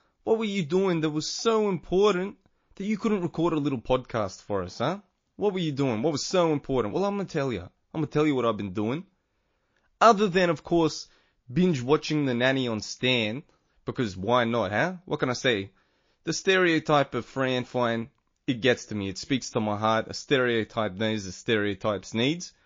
what were you doing that was so important that you couldn't record a little podcast for us, huh?" What were you doing? What was so important? Well, I'm gonna tell you. I'm gonna tell you what I've been doing. Other than, of course, binge watching the nanny on Stan, because why not, huh? What can I say? The stereotype of Fran Fine. It gets to me. It speaks to my heart. A stereotype knows the stereotype's needs.